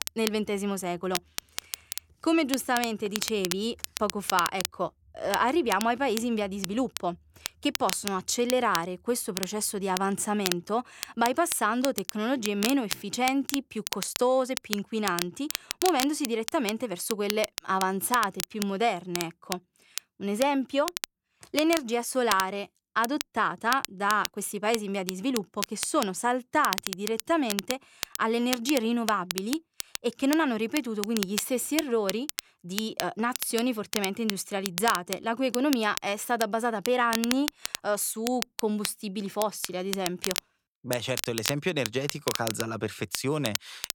nel XX Secolo. Come giustamente dicevi poco fa, ecco, arriviamo ai paesi in via di sviluppo che possono accelerare questo processo di avanzamento bypassando tecnologie meno efficienti, più costose, più inquinanti, muovendosi direttamente verso quelle avanzate, più moderne. Ecco. Un esempio, l'energia solare adottata da questi paesi in via di sviluppo che sono saltati direttamente alle energie rinnovabili e che non hanno ripetuto quindi gli stessi errori di eh, nazioni fortemente industrializzate, la cui economia è stata basata per anni eh, su combustibili fossili, ad esempio. Beh certo l'esempio energetico calza alla perfezione